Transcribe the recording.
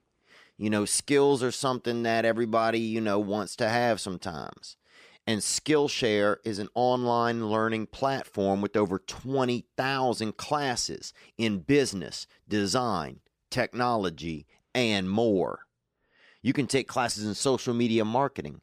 you know skills are something that everybody you know wants to have sometimes and skillshare is an online learning platform with over 20,000 classes in business design technology and more. You can take classes in social media marketing,